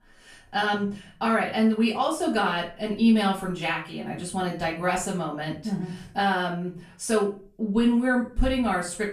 Um, all right, and we also got an email from Jackie, and I just want to digress a moment. Mm-hmm. Um, so when we're putting our